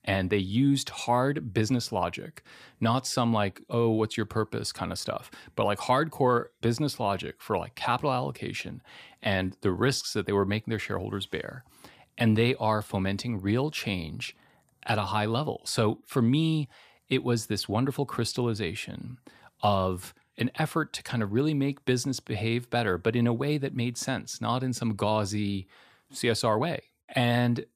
And they used hard business logic, not some like, oh, what's your purpose kind of stuff, but like hardcore business logic for like capital allocation and the risks that they were making their shareholders bear. And they are fomenting real change at a high level. So for me, it was this wonderful crystallization of an effort to kind of really make business behave better, but in a way that made sense, not in some gauzy CSR way and